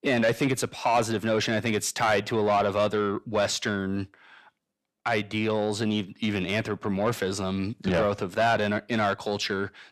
And I think it's a positive notion. I think it's tied to a lot of other Western ideals and even anthropomorphism. The yep. growth of that in our, in our culture,